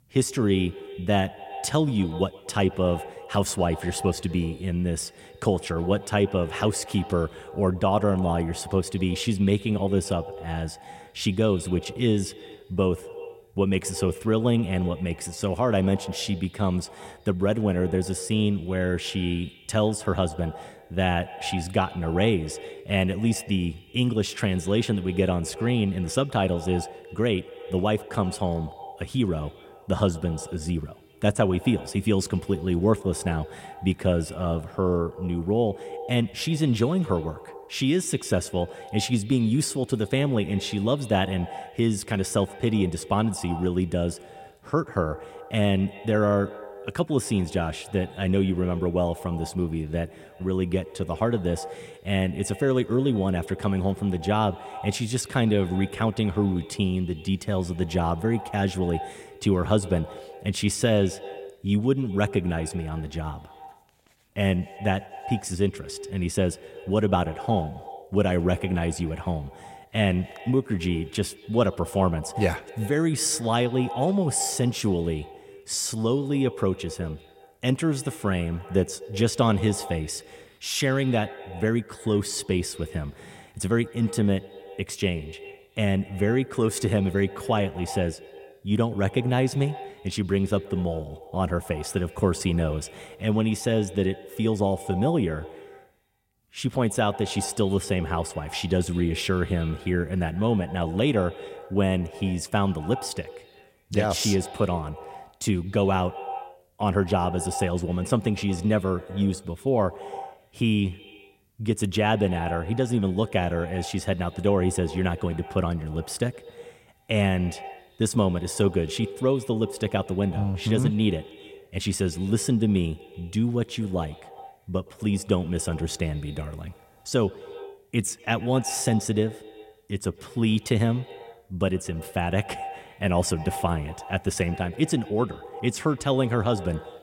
history that tell you what type of housewife you're supposed to be in this culture what type of housekeeper or daughter-in-law you're supposed to be she's making all this up as she goes which is both what makes it so thrilling and what makes it so hard i mentioned she becomes the breadwinner there's a scene where she tells her husband that she's gotten a raise and at least the english translation that we get on screen in the subtitles is great the wife comes home a hero the husband's a zero that's how he feels. He feels completely worthless now because of her new role. And she's enjoying her work. She is successful and she's being useful to the family and she loves that. And his kind of self pity and despondency really does hurt her. And there are. A couple of scenes, Josh, that I know you remember well from this movie that really get to the heart of this. And it's a fairly early one after coming home from the job. And she's just kind of recounting her routine, the details of the job very casually to her husband. And she says, You wouldn't recognize me on the job. And that piques his interest. And he says, What about at home? Would I recognize you at home? And Mukherjee, just what a performance. Yeah. Very slyly, almost sensually. Slowly approaches him, enters the frame that's just on his face, sharing that very close space with him. It's a very intimate exchange. And very close to him, very quietly says, You don't recognize me? And she brings up the mole on her face that, of course, he knows. And when he says that it feels all familiar, she points out that she's still the same housewife. She does reassure him here in that moment. Now, later, when he's found the lipstick that yes. she has put on, to go out on her job as a saleswoman, something she's never used before. He gets a jab in at her. He doesn't even look at her as she's heading out the door. He says, You're not going to put on your lipstick. And this moment is so good. She throws the lipstick out the window. Mm-hmm. She doesn't need it. And she says, Listen to me, do what you like, but please don't misunderstand me, darling. So it's at once sensitive, it's a plea to him, but it's emphatic. And also defiant at the same time. It's an order. It's her telling her husband,